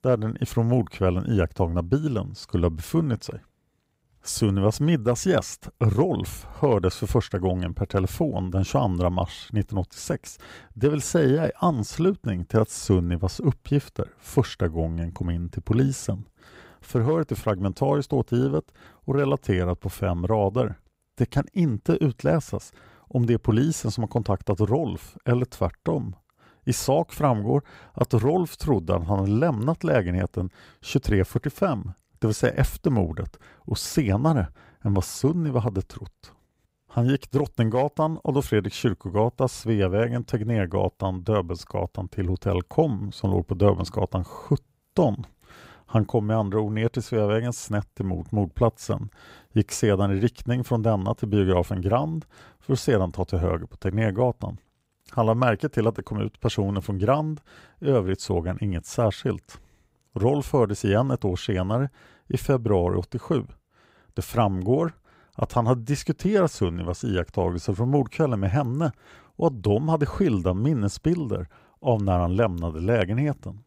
där den ifrån mordkvällen iakttagna bilen skulle ha befunnit sig. Sunnivas middagsgäst Rolf hördes för första gången per telefon den 22 mars 1986, Det vill säga i anslutning till att Sunnivas uppgifter första gången kom in till polisen. Förhöret är fragmentariskt återgivet och relaterat på fem rader. Det kan inte utläsas om det är polisen som har kontaktat Rolf eller tvärtom. I sak framgår att Rolf trodde att han hade lämnat lägenheten 23.45 det vill säga efter mordet och senare än vad sunniva hade trott. Han gick Drottninggatan, Adolf Fredrik kyrkogata, Sveavägen, Tegnegatan Döbensgatan till Hotel KOM som låg på Döbensgatan 17. Han kom med andra ord ner till Sveavägen snett emot mordplatsen, gick sedan i riktning från denna till biografen Grand för att sedan ta till höger på Tegnegatan. Han lade märke till att det kom ut personer från Grand, i övrigt såg han inget särskilt. Rolf hördes igen ett år senare, i februari 87. Det framgår att han hade diskuterat Sunnivas iakttagelser från mordkvällen med henne och att de hade skilda minnesbilder av när han lämnade lägenheten.